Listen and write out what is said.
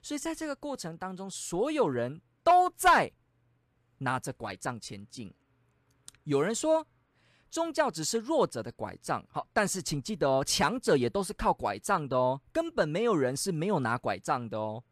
所以在这个过程当中，所有人都在拿着拐杖前进。有人说，宗教只是弱者的拐杖。好，但是请记得哦，强者也都是靠拐杖的哦。根本没有人是没有拿拐杖的哦